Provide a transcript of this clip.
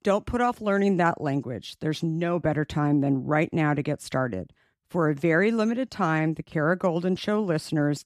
Don't put off learning that language. There's no better time than right now to get started. For a very limited time, the Kara Golden Show listeners